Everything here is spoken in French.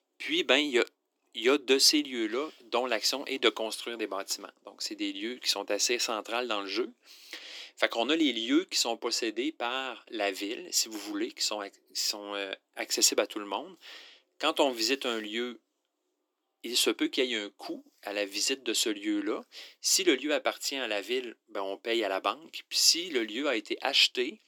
Puis, il ben, y, a, y a de ces lieux-là dont l'action est de construire des bâtiments. Donc, c'est des lieux qui sont assez centrales dans le jeu. Fait qu'on a les lieux qui sont possédés par la ville, si vous voulez, qui sont, qui sont accessibles à tout le monde. Quand on visite un lieu, il se peut qu'il y ait un coût à la visite de ce lieu-là. Si le lieu appartient à la ville, ben on paye à la banque. Puis si le lieu a été acheté